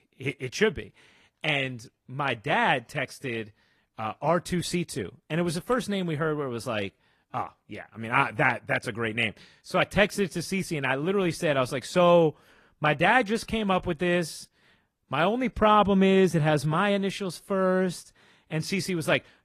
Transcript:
it, it should be and my dad texted uh, r2c2 and it was the first name we heard where it was like oh yeah i mean I, that that's a great name so i texted it to cc and i literally said i was like so my dad just came up with this my only problem is it has my initials first and cc was like